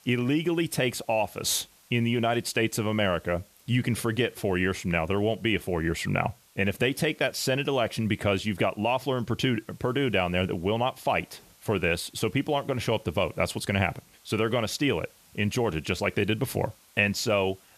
illegally takes office in the United States of America, you can forget four years from now. There won't be a four years from now. And if they take that Senate election, because you've got Loeffler and Purdue down there that will not fight for this, so people aren't going to show up to vote. That's what's going to happen. So they're going to steal it in Georgia, just like they did before. And so